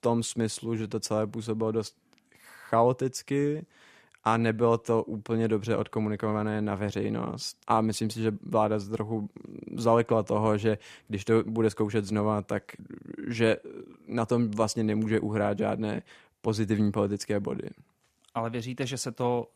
tom smyslu, že to celé působilo dost chaoticky a nebylo to úplně dobře odkomunikované na veřejnost. A myslím si, že vláda z trochu zalekla toho, že když to bude zkoušet znova, tak že na tom vlastně nemůže uhrát žádné pozitivní politické body. Ale věříte, že se to